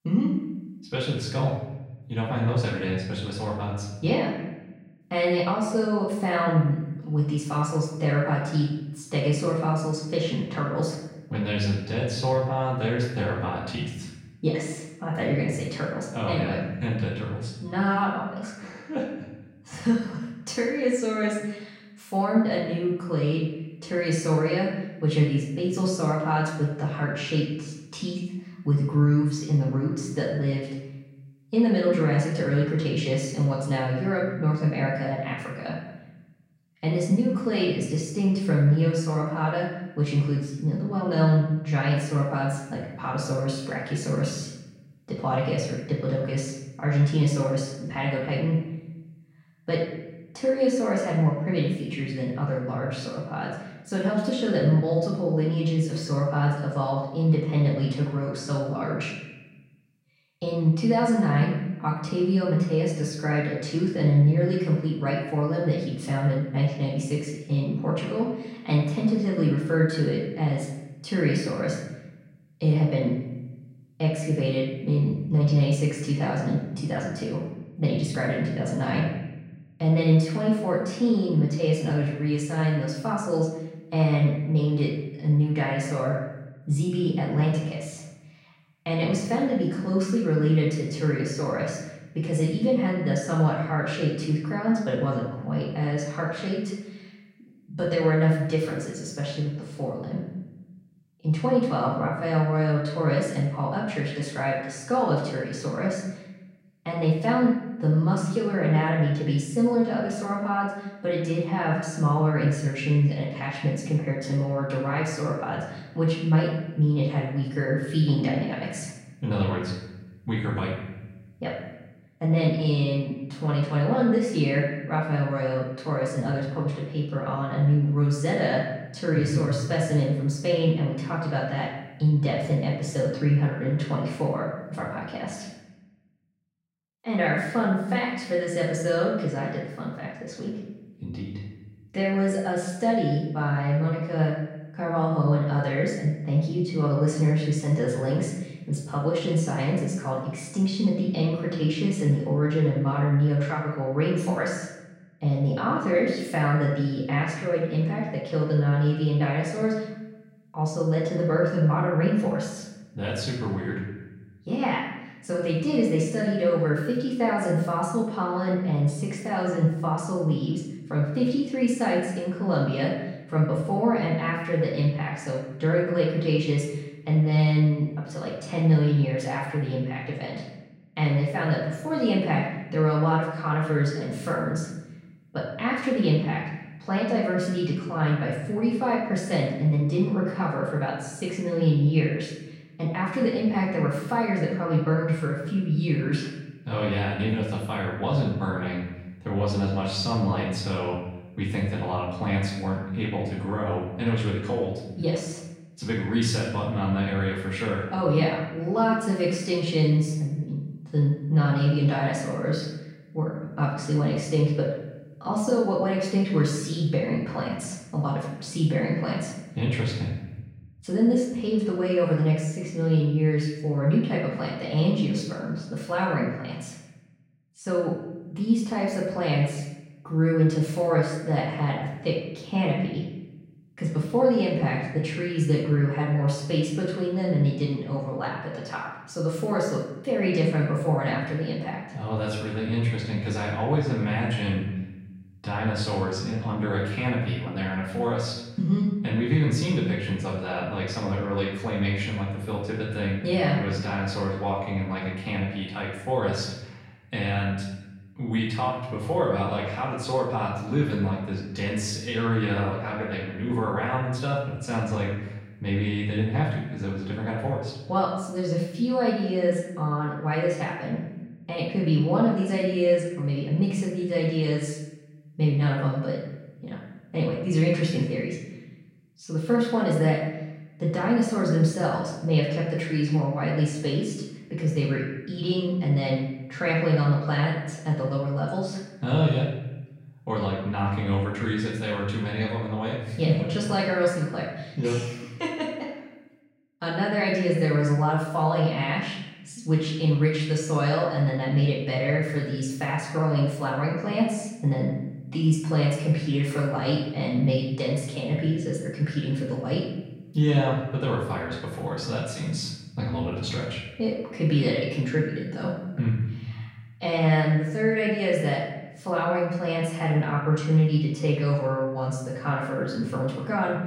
Mm-hmm. Especially the skull. You don't find those every day, especially with sauropods. Yeah. And they also found with these fossils theropod teeth, stegosaur fossils, fish, and turtles. When there's a dead sauropod, there's theropod teeth. Yes. I thought you were going to say turtles. Oh, anyway, yeah. And dead turtles. Not always. So, formed a new clade which are these basal sauropods with the heart-shaped teeth with grooves in the roots that lived in the middle jurassic to early cretaceous in what's now europe north america and africa and this new clade is distinct from neosauropoda which includes you know, the well-known giant sauropods like podosaurus brachiosaurus diplodocus or diplodocus argentinosaurus and patagotitan but Turiosaurus had more primitive features than other large sauropods, so it helps to show that multiple lineages of sauropods evolved independently to grow so large. In 2009, Octavio Mateus described a tooth and a nearly complete right forelimb that he'd found in 1996 in Portugal, and tentatively referred to it as Turiosaurus. It had been excavated in 1996, 2000, and 2002. Then he described it in 2009. And then in 2014, Mateus and others reassigned those fossils and named it a new dinosaur, Zebe Atlanticus. And it was found to be closely related to Turiosaurus because it even had the somewhat heart-shaped tooth crowns, but it wasn't quite as heart-shaped. But there were enough differences, especially with the forelimb. In 2012, Rafael Royo Torres and Paul Upchurch described the skull of Turiasaurus, and they found... The muscular anatomy to be similar to other sauropods, but it did have smaller insertions and attachments compared to more derived sauropods, which might mean it had weaker feeding dynamics. In other words, weaker bite. Yep. And then in 2021, this year, Rafael Royo Torres and others published a paper on a new Rosetta Tyrreosaur specimen from Spain. And we talked about that in depth in episode 324 of our podcast. And our fun fact for this episode, because I did the fun fact this week. Indeed. There was a study by Monica Carvalho and others, and thank you to all the listeners who sent us links. It was published in Science, it's called Extinction at the End Cretaceous and the Origin of Modern Neotropical Rainforests. And the authors found that the asteroid impact that killed the non avian dinosaurs also led to the birth of modern rainforests. That's super weird. Yeah. So, what they did is they studied over 50,000 fossil pollen and 6,000 fossil leaves from 53 sites in Colombia from before and after the impact. So, during the late Cretaceous and then up to like 10 million years after the impact event. And they found that before the impact, there were a lot of conifers and ferns. But after the impact, plant diversity declined by 45% and then didn't recover for about 6 million years and after the impact there were fires that probably burned for a few years oh yeah and even if the fire wasn't burning there wasn't as much sunlight so we think that a lot of plants weren't able to grow and it was really cold yes it's a big reset button on the area for sure oh yeah lots of extinctions i mean the non-avian dinosaurs were obviously went extinct but also what went extinct were seed-bearing plants a lot of seed-bearing plants interesting so, then this paved the way over the next six million years for a new type of plant, the angiosperms, the flowering plants. So, these types of plants grew into forests that had a thick canopy. Because before the impact, the trees that grew had more space between them and they didn't overlap at the top. So, the forest looked very different before and after the impact. Oh, that's really interesting. Because I always imagine dinosaurs in, under a canopy when they're in a forest mm-hmm. and we've even seen depictions of that like some of the early claymation like the phil tippett thing yeah it was dinosaurs walking in like a canopy type forest and we talked before about like how did sauropods live in like this dense area like how could they maneuver around and stuff but it sounds like maybe they didn't have to because it was a different kind of forest well so there's a few ideas on why this happened and it could be one of these ideas or maybe a mix of these ideas Maybe none of them, but you know, anyway, these are interesting theories. So, the first one is that the dinosaurs themselves may have kept the trees more widely spaced because they were eating and then trampling on the plants at the lower levels. Oh, yeah. Or like knocking over trees if there were too many of them in the way. Yeah, just like Earl Sinclair. Yep. Another idea is there was a lot of falling ash, which enriched the soil and then that made it better for these fast growing flowering plants and then. These plants competed for light and made dense canopies as they're competing for the light. Yeah, but there were fires before, so that seems like a little bit of a stretch. It could be that it contributed, though. Mm. And the third idea is that. Flowering plants had an opportunity to take over once the conifers and ferns were gone,